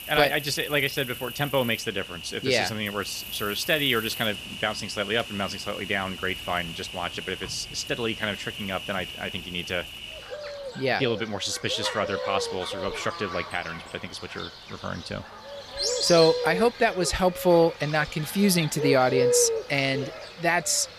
and but, I, I just like I said before tempo makes the difference if this yeah. is something that we sort of steady or just kind of bouncing slightly up and bouncing slightly down great fine just watch it but if it's steadily kind of tricking up then i I think you need to yeah be a little bit more suspicious for other possible sort of obstructive like patterns which I think is what you're referring to. So, I hope that was helpful and not confusing to the audience. And that's,